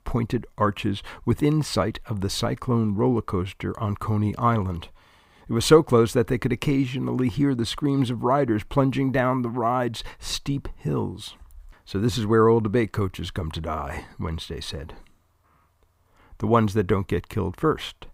pointed arches within sight of the cyclone roller coaster on coney island it was so close that they could occasionally hear the screams of riders plunging down the ride's steep hills. so this is where old debate coaches come to die wednesday said the ones that don't get killed first